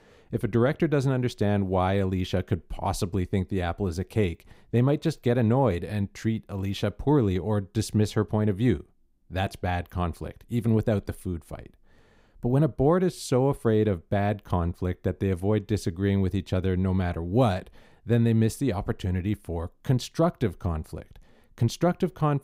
If a director doesn't understand why Alicia could possibly think the apple is a cake, they might just get annoyed and treat Alicia poorly or dismiss her point of view. That's bad conflict, even without the food fight. But when a board is so afraid of bad conflict that they avoid disagreeing with each other no matter what, then they miss the opportunity for constructive conflict. Constructive